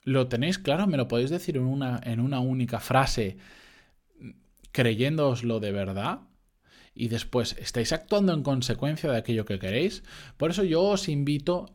¿Lo tenéis claro? ¿Me lo podéis decir en una, en una única frase? creyéndoslo de verdad y después estáis actuando en consecuencia de aquello que queréis. Por eso yo os invito